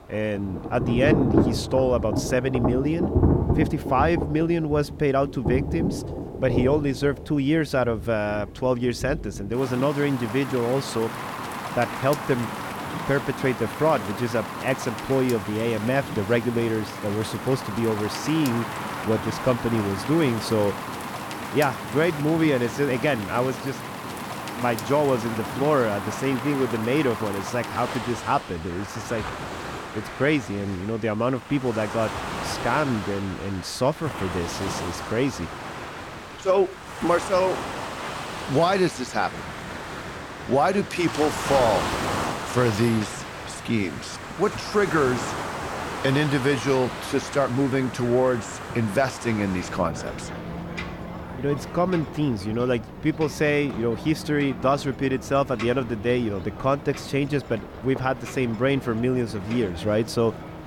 and at the end, he stole about seventy million. Fifty five million was paid out to victims, but he only served two years out of a uh, twelve year sentence, and there was another individual also that helped him perpetrate the fraud which is an ex-employee of the amf the regulators that were supposed to be overseeing what this company was doing so yeah great movie and it's again i was just my jaw was in the floor uh, the same thing with the made of one it's like how could this happen it's just like it's crazy and you know the amount of people that got scammed and and suffer for this is, is crazy so marcel why does this happen why do people fall for these schemes, what triggers an individual to start moving towards investing in these concepts? You know, it's common things, you know, like people say, you know, history does repeat itself at the end of the day, you know, the context changes, but we've had the same brain for millions of years, right? So